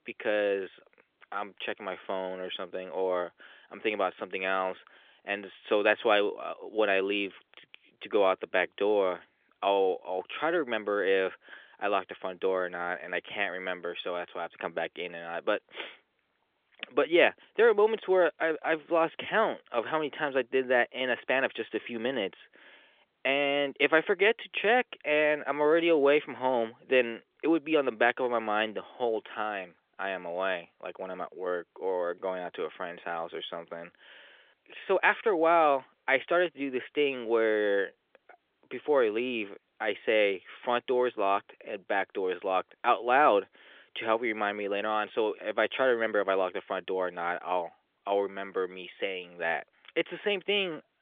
because I'm checking my phone or something, or I'm thinking about something else, and so that's why when I leave to go out the back door. I'll, I'll try to remember if i locked the front door or not and i can't remember so that's why i have to come back in and i but but yeah there are moments where I've, I've lost count of how many times i did that in a span of just a few minutes and if i forget to check and i'm already away from home then it would be on the back of my mind the whole time i am away like when i'm at work or going out to a friend's house or something so after a while i started to do this thing where before I leave I say front door is locked and back door is locked out loud to help you remind me later on so if I try to remember if I lock the front door or not I'll I'll remember me saying that it's the same thing